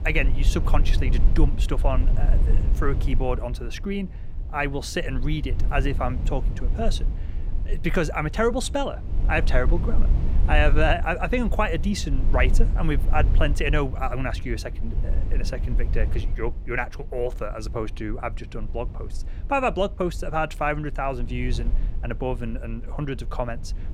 again, you subconsciously just dump stuff on uh, through a keyboard onto the screen. I will sit and read it as if I'm talking to a person because I'm a terrible speller, I have terrible grammar. I, have, uh, I think I'm quite a decent writer and we've had plenty. I know I'm going to ask you a second uh, in a second, Victor, because you're, you're an actual author as opposed to I've just done blog posts. But I've had blog posts that have had 500,000 views and, and above and, and hundreds of comments.